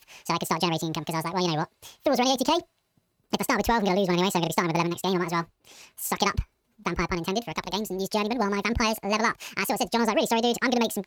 so I could start generating income because I was like, well, you know what? Thralls are only 80k. If I start with 12, I'm going to lose one anyway, so I'm going to be starting with 11 next game. I might as well suck it up. Vampire pun intended for a couple of games and use journeyman while my vampires level up. Uh, so I said to John, I was like, really sorry, dude. I'm going to make some